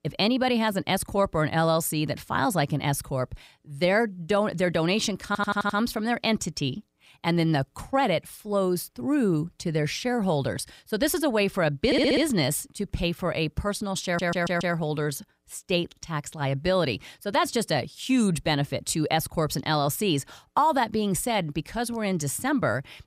If anybody has an S Corp or an LLC that files like an S Corp, their don their donation comes from their entity and then the credit flows through to their shareholders. So this is a way for a business to pay for a personal shareholder's State tax liability. So that's just a huge benefit to S Corps and LLCs. All that being said, because we're in December,